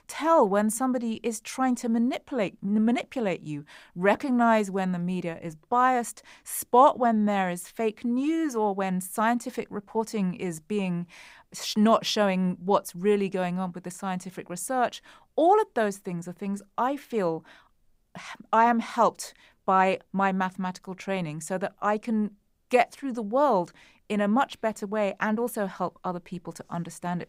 tell when somebody is trying to manipulate n- manipulate you recognize when the media is biased spot when there is fake news or when scientific reporting is being not showing what's really going on with the scientific research. All of those things are things I feel I am helped by my mathematical training so that I can get through the world in a much better way and also help other people to understand